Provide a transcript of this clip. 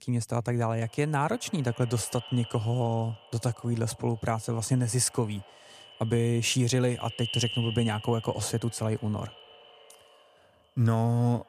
města a tak dále. Jak je náročné takhle dostat někoho do takovýhle spolupráce, vlastně neziskový, aby šířili a teď to řeknu, by nějakou jako osvětu celý únor? No